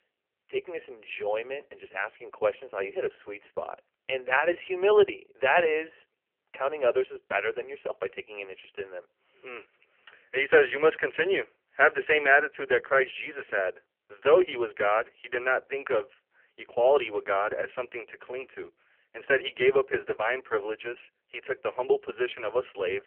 taking this enjoyment and just asking questions, oh, you hit a sweet spot. And that is humility. That is counting others as better than yourself by taking an interest in them. Mm. He says, You must continue. Have the same attitude that Christ Jesus had. Though he was God, he did not think of equality with God as something to cling to. Instead, he gave up his divine privileges. He took the humble position of a